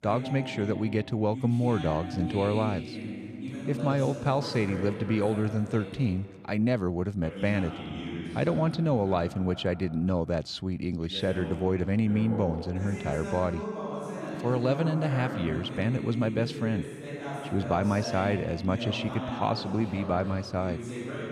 dogs make sure that we get to welcome more dogs into our lives. If my old pal Sadie lived to be older than thirteen, I never would have met Bandit. I don't want to know a life in which I didn't know that sweet English setter devoid of any mean bones in her entire body. For eleven and a half years, Bandit was my best friend. She was by my side as much as she could possibly be by my side.